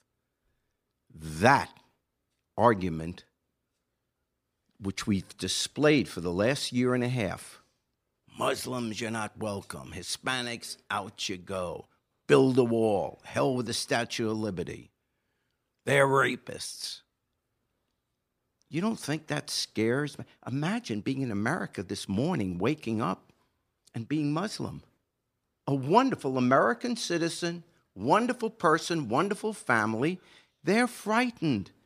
That argument, which we've displayed for the last year and a half Muslims, you're not welcome. Hispanics, out you go. Build a wall. Hell with the Statue of Liberty. They're rapists. You don't think that scares me? Imagine being in America this morning, waking up and being Muslim. A wonderful American citizen, wonderful person, wonderful family. They're frightened